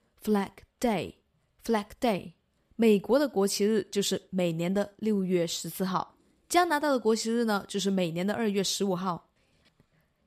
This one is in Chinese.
Flag Day。Flag Day，美国的国旗日就是每年的六月十四号，加拿大的国旗日呢就是每年的二月十五号